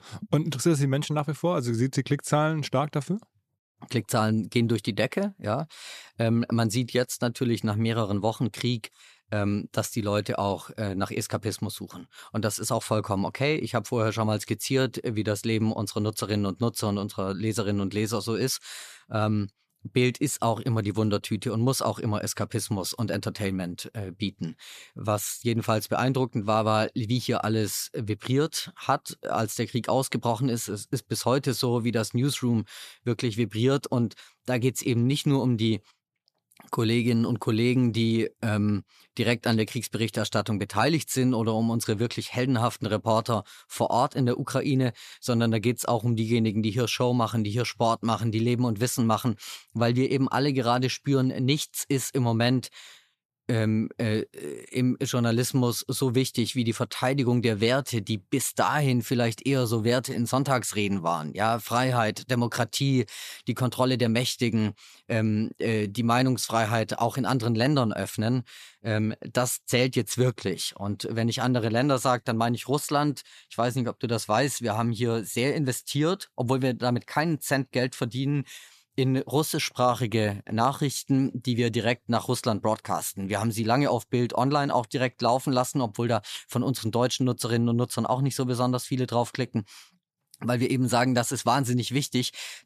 Und interessiert es die Menschen nach wie vor? Also sieht sie Klickzahlen stark dafür? Klickzahlen gehen durch die Decke, ja. Man sieht jetzt natürlich nach mehreren Wochen Krieg dass die Leute auch äh, nach Eskapismus suchen. Und das ist auch vollkommen okay. Ich habe vorher schon mal skizziert, wie das Leben unserer Nutzerinnen und Nutzer und unserer Leserinnen und Leser so ist. Ähm, Bild ist auch immer die Wundertüte und muss auch immer Eskapismus und Entertainment äh, bieten. Was jedenfalls beeindruckend war, war, wie hier alles vibriert hat, als der Krieg ausgebrochen ist. Es ist bis heute so, wie das Newsroom wirklich vibriert. Und da geht es eben nicht nur um die. Kolleginnen und Kollegen, die ähm, direkt an der Kriegsberichterstattung beteiligt sind oder um unsere wirklich heldenhaften Reporter vor Ort in der Ukraine, sondern da geht es auch um diejenigen, die hier Show machen, die hier Sport machen, die Leben und Wissen machen, weil wir eben alle gerade spüren, nichts ist im Moment. Ähm, äh, im Journalismus so wichtig wie die Verteidigung der Werte, die bis dahin vielleicht eher so Werte in Sonntagsreden waren. Ja, Freiheit, Demokratie, die Kontrolle der Mächtigen, ähm, äh, die Meinungsfreiheit auch in anderen Ländern öffnen. Ähm, das zählt jetzt wirklich. Und wenn ich andere Länder sage, dann meine ich Russland. Ich weiß nicht, ob du das weißt. Wir haben hier sehr investiert, obwohl wir damit keinen Cent Geld verdienen in russischsprachige Nachrichten, die wir direkt nach Russland broadcasten. Wir haben sie lange auf Bild online auch direkt laufen lassen, obwohl da von unseren deutschen Nutzerinnen und Nutzern auch nicht so besonders viele draufklicken, weil wir eben sagen, das ist wahnsinnig wichtig,